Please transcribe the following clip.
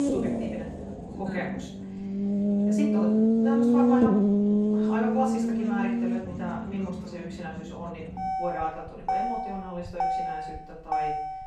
subjektiivinen kokemus. Ja sitten on tämmöistä varmaan ihan aika klassistakin määrittelyä, että mitä millaista se yksinäisyys on, niin voidaan ajatella, että on emotionaalista yksinäisyyttä tai